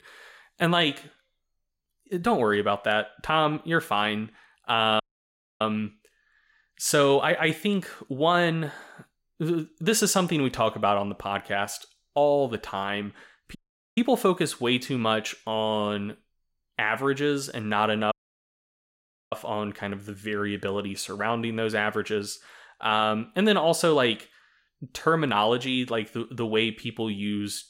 and like don't worry about that, Tom. You're fine. Um, so I, I think one. This is something we talk about on the podcast all the time. People focus way too much on averages and not enough on kind of the variability surrounding those averages. Um, and then also, like terminology, like the, the way people use